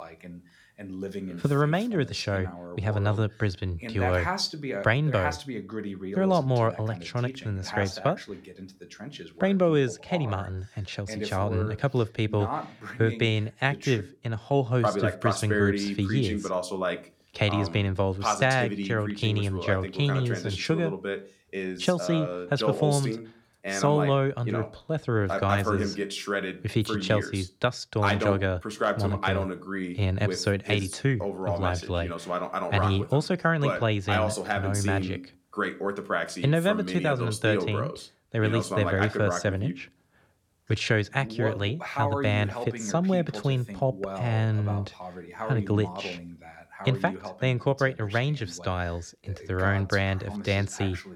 For the remainder of the show, we have another Brisbane duo, Brainbow. They're a lot more electronic than the Scrapes, but Brainbow is Katie Martin and Chelsea Charlton, a couple of people who have been active in a whole host of Brisbane groups for years. Katie has been involved with Stag, Gerald Keeney and the Gerald Keenies, and Sugar. Chelsea has performed. Solo under a plethora of guises. We featured Chelsea's Dust Storm Jogger, Monica, in episode 82 of Live Delay, and he also currently plays in No Magic. In November 2013, they released their very first 7 inch, which shows accurately how the band fits somewhere between pop and kind of glitch. In fact, they incorporate a range of styles into their own brand of dancey